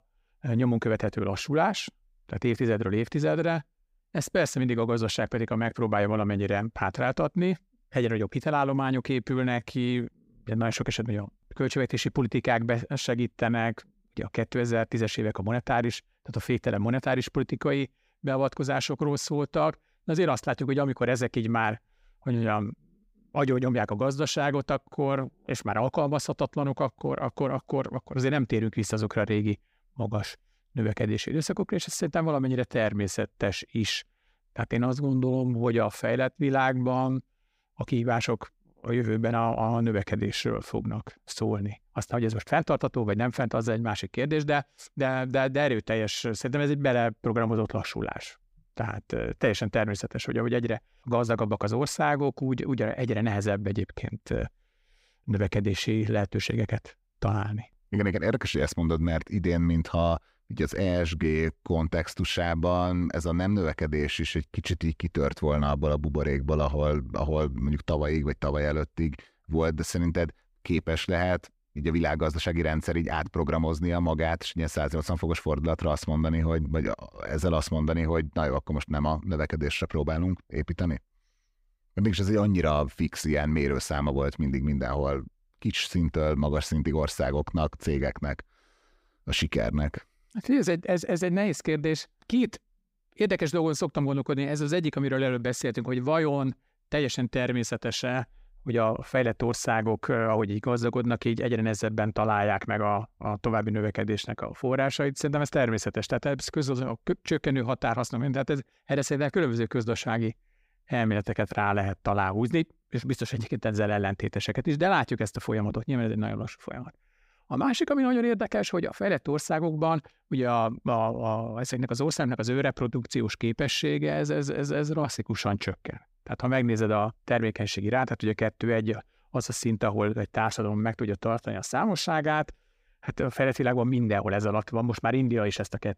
nyomunk követhető lassulás, tehát évtizedről évtizedre. Ezt persze mindig a gazdaság pedig megpróbálja valamennyire hátráltatni. Egyre nagyobb hitelállományok épülnek ki, nagyon sok esetben a kölcsövetési politikák segítenek. Ugye a 2010-es évek a monetáris, tehát a féktelen monetáris politikai beavatkozásokról szóltak. De azért azt látjuk, hogy amikor ezek így már, hogy olyan agyon a gazdaságot, akkor, és már alkalmazhatatlanok, akkor, akkor, akkor, akkor azért nem térünk vissza azokra a régi magas növekedési időszakokra, és ez szerintem valamennyire természetes is. Tehát én azt gondolom, hogy a fejlett világban a kihívások a jövőben a, a, növekedésről fognak szólni. Aztán, hogy ez most fenntartató, vagy nem fent, az egy másik kérdés, de, de, de, de erőteljes, szerintem ez egy beleprogramozott lassulás. Tehát teljesen természetes, hogy ahogy egyre gazdagabbak az országok, úgy ugye egyre nehezebb egyébként növekedési lehetőségeket találni. Igen, igen, érdekes, hogy ezt mondod, mert idén, mintha így az ESG kontextusában ez a nem növekedés is egy kicsit így kitört volna abból a buborékból, ahol, ahol mondjuk tavalyig vagy tavaly előttig volt, de szerinted képes lehet így a világgazdasági rendszer így átprogramoznia magát, és ilyen 180 fokos fordulatra azt mondani, hogy, vagy ezzel azt mondani, hogy na jó, akkor most nem a növekedésre próbálunk építeni. Mégis ez egy annyira fix ilyen mérőszáma volt mindig mindenhol, kis szintől, magas szintig országoknak, cégeknek, a sikernek. ez egy, ez, ez, egy nehéz kérdés. Két érdekes dolgon szoktam gondolkodni, ez az egyik, amiről előbb beszéltünk, hogy vajon teljesen természetesen hogy a fejlett országok, ahogy így gazdagodnak, így egyre nehezebben találják meg a, a, további növekedésnek a forrásait. Szerintem ez természetes. Tehát ez közöz- a kö- csökkenő határhasználó, tehát ez erre szerintem különböző közdasági elméleteket rá lehet találhúzni, és biztos egyébként ezzel ellentéteseket is, de látjuk ezt a folyamatot, nyilván ez egy nagyon lassú folyamat. A másik, ami nagyon érdekes, hogy a fejlett országokban ugye a, a, a ez- az országnak az őreprodukciós képessége, ez, ez, ez, ez csökken. Tehát ha megnézed a termékenységi rát, tehát ugye a kettő egy az a szint, ahol egy társadalom meg tudja tartani a számosságát, hát a fejlett világban mindenhol ez alatt van, most már India is ezt a